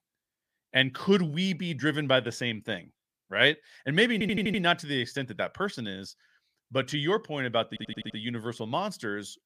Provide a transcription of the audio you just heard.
and could we be driven by the same thing right and maybe not to the extent that that person is but to your point about the universal monsters,